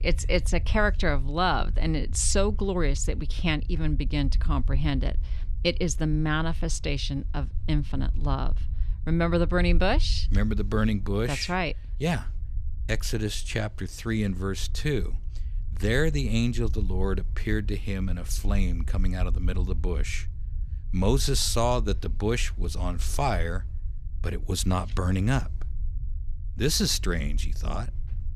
It's it's a character of love, and it's so glorious that we can't even begin to comprehend it. It is the manifestation of infinite love. Remember the burning bush? Remember the burning bush. That's right. Yeah. Exodus chapter three and verse two. There the angel of the Lord appeared to him in a flame coming out of the middle of the bush. Moses saw that the bush was on fire, but it was not burning up. This is strange, he thought.